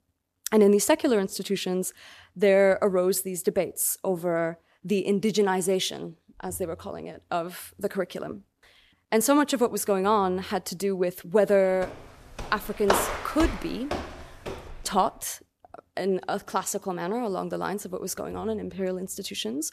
And in these secular institutions, there arose these debates over the indigenization, as they were calling it, of the curriculum. And so much of what was going on had to do with whether Africans could be taught in a classical manner along the lines of what was going on in imperial institutions,